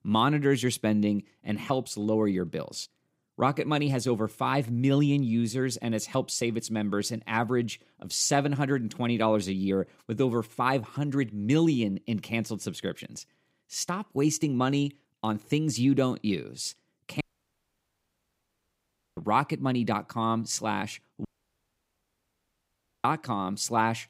monitors your spending, and helps lower your bills. Rocket Money has over 5 million users and has helped save its members an average of $720 a year, with over 500 million in canceled subscriptions. Stop wasting money on things you don't use. Cancel rocketmoney.com/wondery.